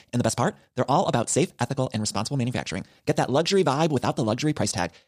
And the best part? They're all about safe, ethical, and responsible manufacturing. Get that luxury vibe without the luxury price tag.